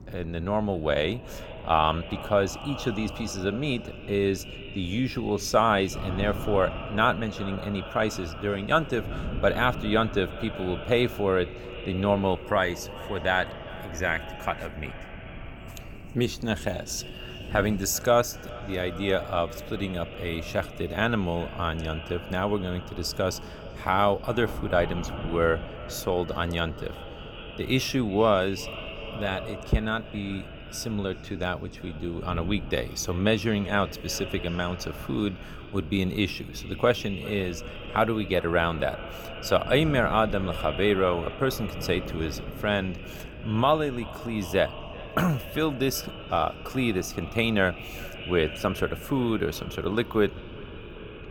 in the normal way. Um, because each of these pieces of meat is the usual size and therefore not mentioning any prices during yontif, but after yontif, people will pay for it the normal price for that exact cut of meat. Mishneches, having discussed the idea of splitting up a shechted animal on yontif, now we're going to discuss how other food items were sold on yontif. The issue was that it cannot be, similar to that which we do on a weekday so measuring out specific amounts of food would be an issue so the question is how do we get around that so aimer adam lechaveiro a person can say to his friend malalel fill this uh kli, this container with some sort of food or some sort of liquid